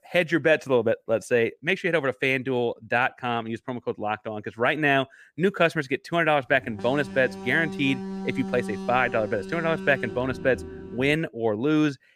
hedge your bets a little bit, let's say, make sure you head over to fanduel.com and use promo code locked on. Cause right now, new customers get $200 back in bonus bets guaranteed if you place a $5 bet. $200 back in bonus bets, win or lose.